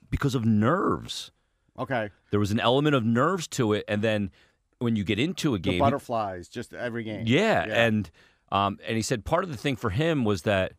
because of nerves. Okay. There was an element of nerves to it. And then when you get into a the game, butterflies he- just every game. Yeah. yeah. And um, and he said part of the thing for him was that